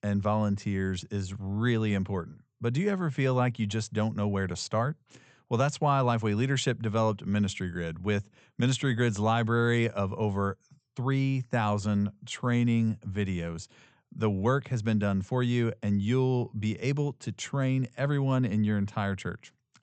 and volunteers is really important. But do you ever feel like you just don't know where to start? Well, that's why Lifeway Leadership developed Ministry Grid. With Ministry Grid's library of over 3,000 training videos. The work has been done for you, and you'll be able to train everyone in your entire church.